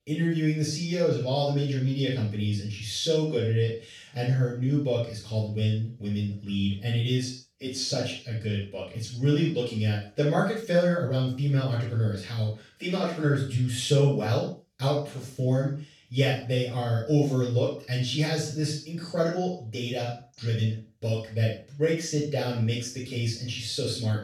interviewing the ceos of all the major media companies and she's so good at it and her new book is called when women lead and it is it's such a good book it's really looking at the market failure around female entrepreneurs how female entrepreneurs do so well outperform yet they are overlooked and she has this incredible data driven book that breaks it down makes the case and she's so smart